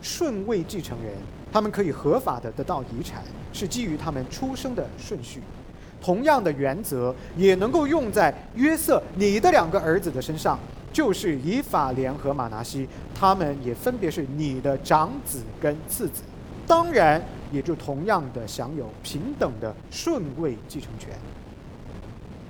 顺位继承人，他们可以合法的得到遗产，是基于他们出生的顺序。同样的原则也能够用在约瑟你的两个儿子的身上，就是以法联和马拿西，他们也分别是你的长子跟次子，当然也就同样的享有平等的顺位继承权